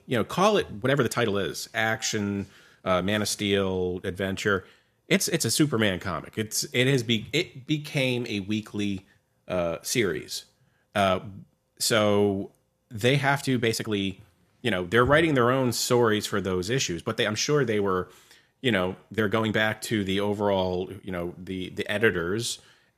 you know call it whatever the title is action. Uh, man of steel adventure it's it's a superman comic It's it has be it became a weekly uh series uh so they have to basically you know they're writing their own stories for those issues but they i'm sure they were you know they're going back to the overall you know the the editors